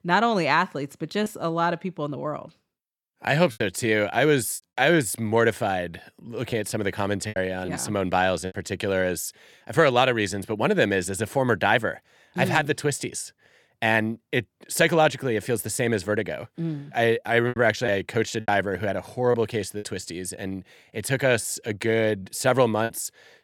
not only athletes, but just a lot of people in the world. I hope so too. I was I was mortified looking at some of the commentary on yeah. Simone Biles in particular as I've heard a lot of reasons, but one of them is as a former diver. I've mm. had the twisties, and it psychologically it feels the same as vertigo. Mm. I, I remember actually I coached a diver who had a horrible case of the twisties, and it took us a good several months